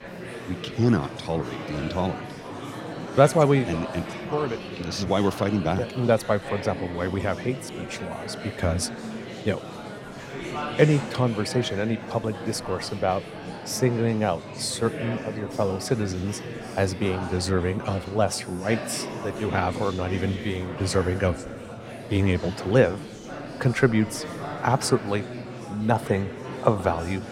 We cannot tolerate the intolerant. That's why we and, and that's the core of it. This is why we're fighting back. Yeah, and that's why, for example, why we have hate speech laws, because mm-hmm. you know, any conversation, any public discourse about singling out certain of your fellow citizens as being deserving of less rights that you have, or not even being deserving of being able to live contributes absolutely nothing of value